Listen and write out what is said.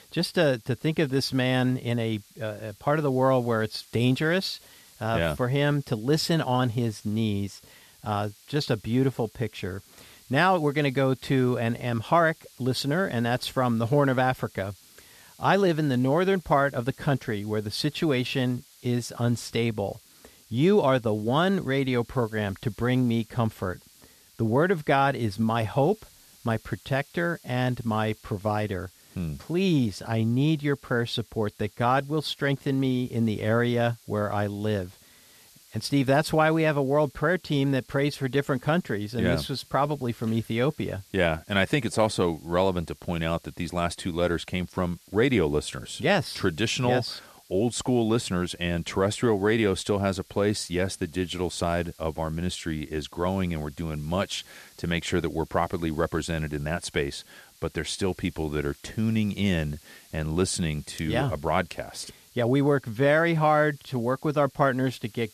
just to, to think of this man in a, uh, a part of the world where it's dangerous uh, yeah. for him to listen on his knees. Uh, just a beautiful picture. Now we're going to go to an Amharic listener, and that's from the Horn of Africa. I live in the northern part of the country where the situation is unstable. You are the one radio program to bring me comfort the word of god is my hope my protector and my provider hmm. please i need your prayer support that god will strengthen me in the area where i live and steve that's why we have a world prayer team that prays for different countries and yeah. this was probably from ethiopia yeah and i think it's also relevant to point out that these last two letters came from radio listeners yes traditional yes. Old school listeners and terrestrial radio still has a place. Yes, the digital side of our ministry is growing and we're doing much to make sure that we're properly represented in that space, but there's still people that are tuning in and listening to yeah. a broadcast. Yeah, we work very hard to work with our partners to get